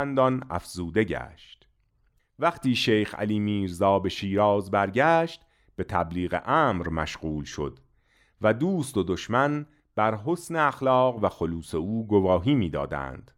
افزوده گشت. وقتی شیخ علی میرزا به شیراز برگشت به تبلیغ امر مشغول شد و دوست و دشمن بر حسن اخلاق و خلوص او گواهی میدادند